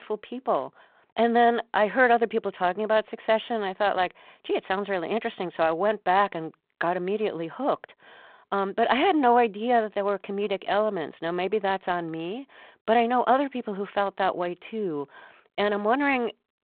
people, and then I heard other people talking about succession, and I thought like, Gee, it sounds really interesting. So I went back and got immediately hooked. Um, but I had no idea that there were comedic elements. now, maybe that's on me, but I know other people who felt that way too, and I'm wondering,